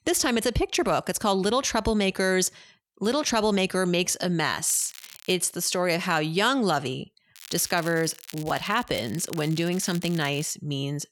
This time it's a picture book. It's called Little Troublemakers. Little Troublemaker Makes a Mess. It's the story of how young Lovey discovers what happens when doing something nice means